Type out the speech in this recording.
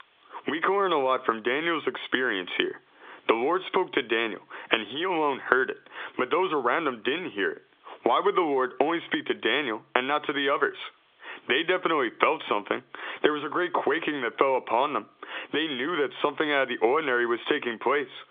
We can learn a lot from Daniel's experience here. The Lord spoke to Daniel, and he alone heard it, but those around him didn't hear it. Why would the Lord only speak to Daniel and not to the others? They definitely felt something. There was a great quaking that fell upon them. They knew that something out of the ordinary was taking place,